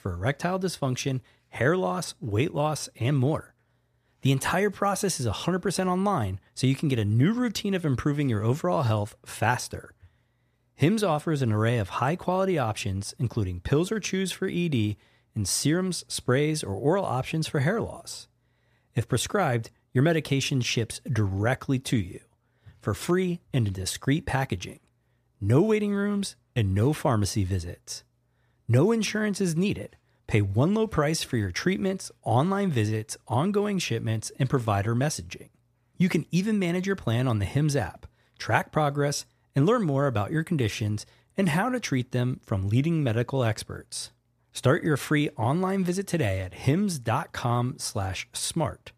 for erectile dysfunction, hair loss, weight loss, and more. The entire process is 100% online, so you can get a new routine of improving your overall health faster hims offers an array of high quality options including pills or chews for ed and serums sprays or oral options for hair loss if prescribed your medication ships directly to you for free and discreet packaging no waiting rooms and no pharmacy visits no insurance is needed pay one low price for your treatments online visits ongoing shipments and provider messaging you can even manage your plan on the hims app track progress and learn more about your conditions and how to treat them from leading medical experts. Start your free online visit today at hymns.com slash smart.